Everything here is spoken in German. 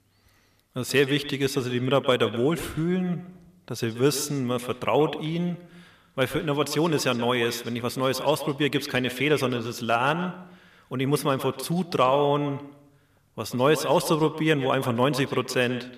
Also sehr wichtig ist, dass Sie die Mitarbeiter wohlfühlen, dass Sie wissen, man vertraut Ihnen, weil für Innovation ist ja Neues. Wenn ich was Neues ausprobiere, gibt es keine Fehler, sondern es ist Lernen und ich muss mir einfach zutrauen. Was Neues auszuprobieren, wo einfach 90 Prozent